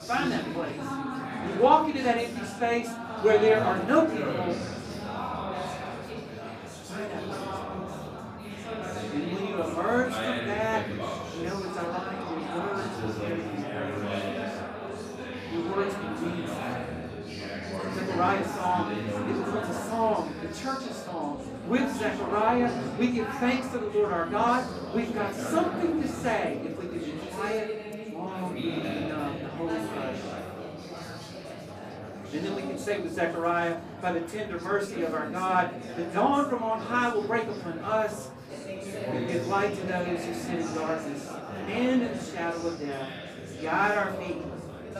Find that place. And walk into that empty space where there are no people. Find that holy space. And when you emerge from that, you know what's ironic? Your words will carry more weight. Your words will mean something. Zechariah's song, it becomes a song, the church's song. With Zechariah, we give thanks to the Lord our God. We've got something to say if we can be quiet long enough. The holy hush. And then we can say with Zechariah, by the tender mercy of our God, the dawn from on high will break upon us and give light to those who sit in darkness and in the shadow of death to guide our feet